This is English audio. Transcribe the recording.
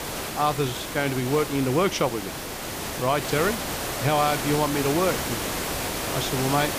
Arthur's going to be working in the workshop with you. Right, Terry? How hard do you want me to work him? I said, Well, mate,